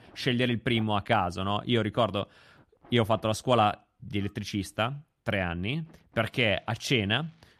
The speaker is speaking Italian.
scegliere il primo a caso, no? Io ricordo... Io ho fatto la scuola di elettricista tre anni perché a cena